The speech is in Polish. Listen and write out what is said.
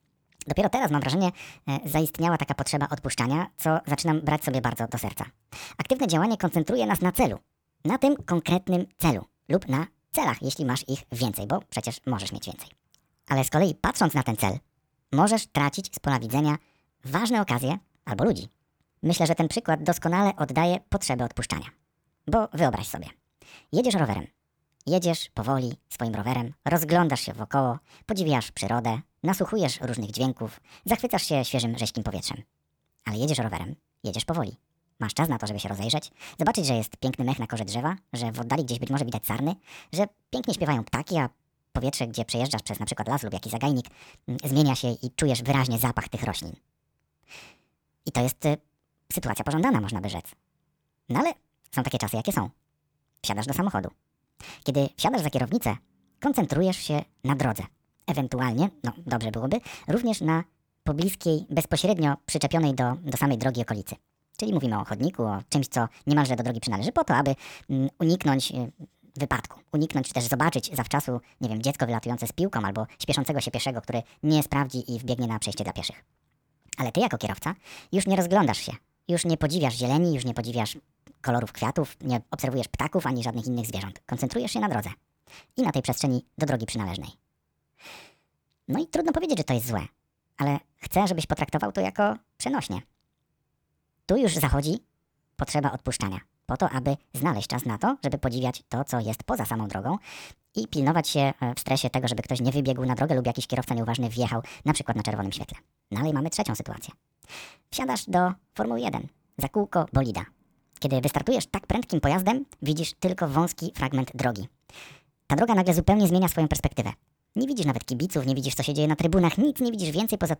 dopiero teraz mam wrażenie, zaistniała taka potrzeba odpuszczania, co zaczynam brać sobie bardzo do serca. Aktywne działanie koncentruje nas na celu, na tym konkretnym celu lub na celach, jeśli masz ich więcej, bo przecież możesz mieć więcej. Ale z kolei, patrząc na ten cel, możesz tracić z pola widzenia ważne okazje albo ludzi. Myślę, że ten przykład doskonale oddaje potrzeby odpuszczania. Bo wyobraź sobie jedziesz rowerem, jedziesz powoli swoim rowerem, rozglądasz się wokoło, podziwiasz przyrodę, nasłuchujesz różnych dźwięków, zachwycasz się świeżym rzeźkim powietrzem. Ale jedziesz rowerem, jedziesz powoli. Masz czas na to, żeby się rozejrzeć, zobaczyć, że jest piękny mech na korze drzewa, że w oddali gdzieś być może widać czarny, że pięknie śpiewają ptaki, a powietrze, gdzie przejeżdżasz przez na przykład las lub jakiś zagajnik, zmienia się i czujesz wyraźnie zapach tych roślin. I to jest sytuacja pożądana, można by rzec. No ale są takie czasy, jakie są. Wsiadasz do samochodu. Kiedy wsiadasz za kierownicę, koncentrujesz się na drodze. Ewentualnie, no dobrze byłoby, również na pobliskiej, bezpośrednio przyczepionej do, do samej drogi okolicy. Czyli mówimy o chodniku, o czymś, co niemalże do drogi przynależy, po to, aby uniknąć wypadku uniknąć czy też zobaczyć zawczasu, nie wiem, dziecko wylatujące z piłką, albo śpieszącego się pieszego, który nie sprawdzi i wbiegnie na przejście dla pieszych. Ale ty, jako kierowca, już nie rozglądasz się, już nie podziwiasz zieleni, już nie podziwiasz kolorów kwiatów, nie obserwujesz ptaków ani żadnych innych zwierząt, koncentrujesz się na drodze i na tej przestrzeni do drogi przynależnej. No i trudno powiedzieć, że to jest złe, ale chcę, żebyś potraktował to jako przenośnie. Tu już zachodzi potrzeba odpuszczania, po to, aby znaleźć czas na to, żeby podziwiać to, co jest poza samą drogą i pilnować się w stresie tego, żeby ktoś nie wybiegł na drogę lub jakiś kierowca nieuważny wjechał na przykład na czerwonym świetle. Dalej no mamy trzecią sytuację. Wsiadasz do... Formuły 1. Zakółko Bolida. Kiedy wystartujesz tak prędkim pojazdem, widzisz tylko wąski fragment drogi. Ta droga nagle zupełnie zmienia swoją perspektywę. Nie widzisz nawet kibiców, nie widzisz, co się dzieje na trybunach, nic nie widzisz więcej poza